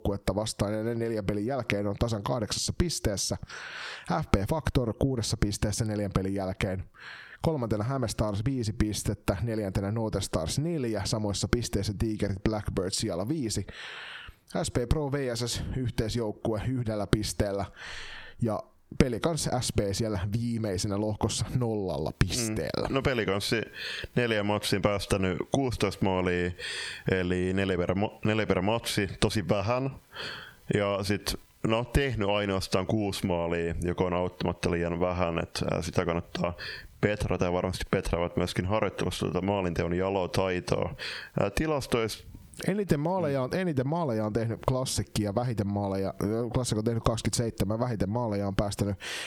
vastaan ennen neljän pelin jälkeen on tasan kahdeksassa pisteessä. FP Factor kuudessa pisteessä neljän pelin jälkeen Kolmantena Stars 5 pistettä, neljäntenä Note Stars 4, samoissa pisteissä Tigerit Blackbird siellä 5. SP Pro VSS yhteisjoukkue yhdellä pisteellä ja pelikanssi SP siellä viimeisenä lohkossa nollalla pisteellä. Mm. No pelikanssi kanssa neljä päästänyt 16 maalia, eli neljä perä, neljä perä, matsi, tosi vähän. Ja sit no tehnyt ainoastaan kuusi maalia, joka on auttamatta liian vähän, että sitä kannattaa Petra, tai varmasti Petra ovat myöskin harjoittamassa tuota maalinteon jalotaitoa. tilastoissa... Eniten maaleja, on, eniten maaleja on tehnyt klassikki ja vähiten maaleja, klassikko on tehnyt 27, vähiten maaleja on päästänyt